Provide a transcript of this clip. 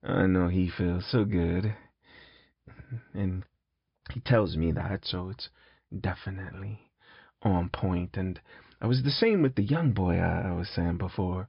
i know he feels so good and he tells me that so it's definitely on point and i was the same with the young boy i was saying before